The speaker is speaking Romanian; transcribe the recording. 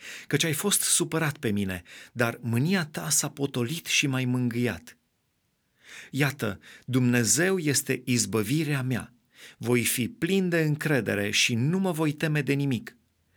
căci ai fost supărat pe mine, dar mânia ta s-a potolit și m-ai mângâiat. Iată, Dumnezeu este izbăvirea mea, voi fi plin de încredere și nu mă voi teme de nimic,